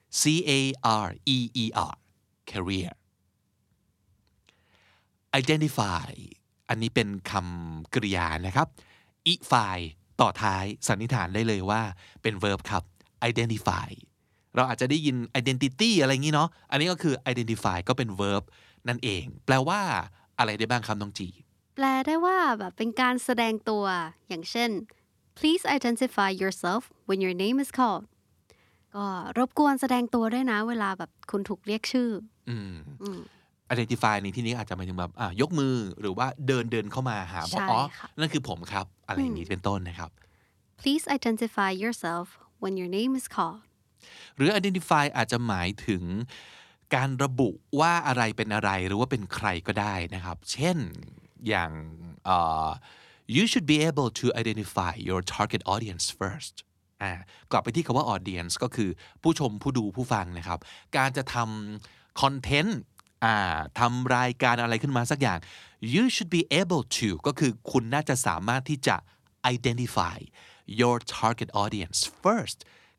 C A R E E R career identify อันนี้เป็นคำกริยานะครับ i f y ต่อท้ายสันนิษฐานได้เลยว่าเป็น verb ครับ identify เราอาจจะได้ยิน identity อะไรอย่างนี้เนาะอันนี้ก็คือ identify ก็เป็น verb นั่นเองแปลว่าอะไรได้บ้างคำต้องจีแปลได้ว่าแบบเป็นการแสดงตัวอย่างเช่น please identify yourself when your name is called ก oh, ็รบกวนแสดงตัวด้วยนะเวลาแบบคุณถูกเรียกชื่ออืม identify อ่าเรีในี่นี้อาจจะหมายถึงแบบอ่ะยกมือหรือว่าเดินเดินเข้ามาหาพ่อออนั่นคือผมครับอ,อะไรอย่างนี้เป็นต้นนะครับ Please identify yourself when your name is called หรือ identify อาจจะหมายถึงการระบุว่าอะไรเป็นอะไรหรือว่าเป็นใครก็ได้นะครับเช่น อย่างอ่ uh, you should be able to identify your target audience first กลับไปที่คาว่า audience ก็คือผู้ชมผู้ดูผู้ฟังนะครับการจะทำคอนเทนต์ทำรายการอะไรขึ้นมาสักอย่าง you should be able to ก็คือคุณน่าจะสามารถที่จะ identify your target audience first